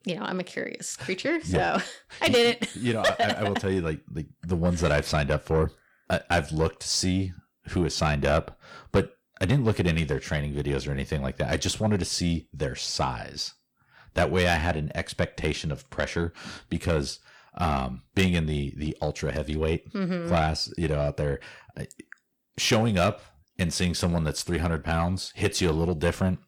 you know, I'm a curious creature, so yeah. I did it. You, you know, I, I will tell you like the, the ones that I've signed up for, I, I've looked to see who has signed up, but I didn't look at any of their training videos or anything like that. I just wanted to see their size. That way I had an expectation of pressure because, um, being in the, the ultra heavyweight mm-hmm. class, you know, out there showing up and seeing someone that's 300 pounds hits you a little different.